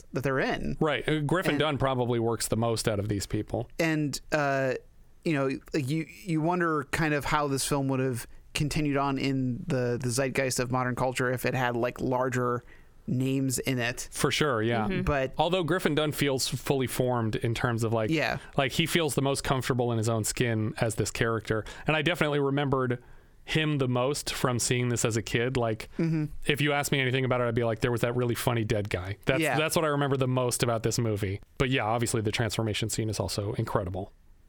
that they're in. Right, Griffin and, Dunn probably works the most out of these people. And uh, you know, like you you wonder kind of how this film would have continued on in the the zeitgeist of modern culture if it had like larger. Names in it for sure, yeah. Mm-hmm. But although Griffin dunn feels fully formed in terms of like, yeah, like he feels the most comfortable in his own skin as this character, and I definitely remembered him the most from seeing this as a kid. Like, mm-hmm. if you ask me anything about it, I'd be like, there was that really funny dead guy. that's yeah. that's what I remember the most about this movie. But yeah, obviously the transformation scene is also incredible.